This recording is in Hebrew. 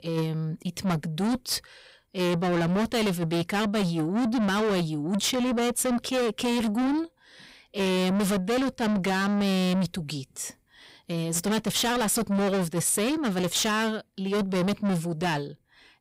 בעולמות האלה ובעיקר בייעוד, מהו הייעוד שלי בעצם כ- כארגון, מבדל אותם גם מיתוגית. זאת אומרת, אפשר לעשות more of the same, אבל אפשר להיות באמת מבודל.